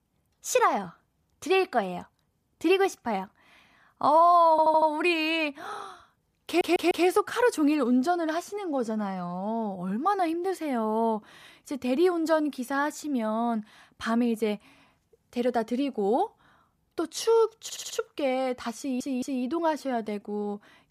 싫어요. 드릴 거예요. 드리고 싶어요. 어, 우리, 계속 하루 종일 운전을 하시는 거잖아요. 얼마나 힘드세요. 이제 대리 운전 기사 하시면 밤에 이제 데려다 드리고 또 춥, 춥게 다시 이동하셔야 되고